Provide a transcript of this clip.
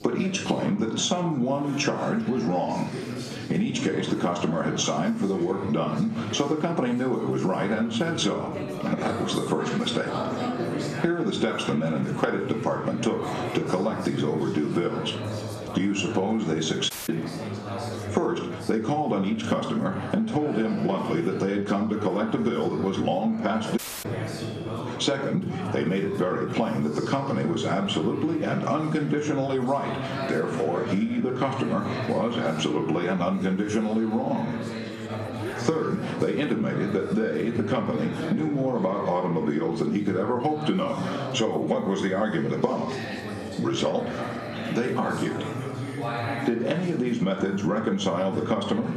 but each claimed that some one charge was wrong. In each case, the customer had signed for the work done, so the company knew it was right and said so. that was the first mistake. Here are the steps the men in the credit department took to collect these overdue bills. Do you suppose they succeeded? First, they called on each customer and told him bluntly that they had come to collect a bill that was long past due. Second, they made it very plain that the company was absolutely and unconditionally right, therefore, he, the customer, was absolutely and unconditionally wrong. Third, they intimated that they, the company, knew more about automobiles than he could ever hope to know. So, what was the argument about? Result? They argued. Did any of these methods reconcile the customer